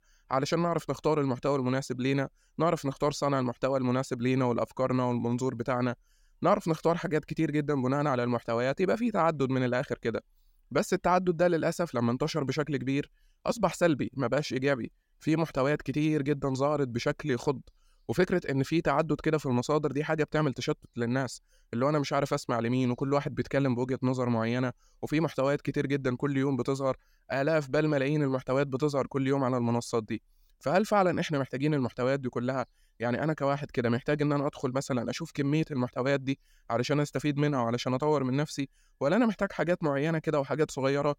علشان نعرف نختار المحتوى المناسب لينا نعرف نختار صانع المحتوى المناسب لينا والافكارنا والمنظور بتاعنا نعرف نختار حاجات كتير جدا بناء على المحتويات يبقى في تعدد من الاخر كده بس التعدد ده للاسف لما انتشر بشكل كبير اصبح سلبي ما بقاش ايجابي في محتويات كتير جدا ظهرت بشكل خض وفكرة ان في تعدد كده في المصادر دي حاجة بتعمل تشتت للناس، اللي انا مش عارف اسمع لمين، وكل واحد بيتكلم بوجهة نظر معينة، وفي محتويات كتير جدا كل يوم بتظهر، الاف بل ملايين المحتويات بتظهر كل يوم على المنصات دي، فهل فعلا احنا محتاجين المحتويات دي كلها؟ يعني انا كواحد كده محتاج ان انا ادخل مثلا اشوف كمية المحتويات دي علشان استفيد منها علشان اطور من نفسي، ولا انا محتاج حاجات معينة كده وحاجات صغيرة،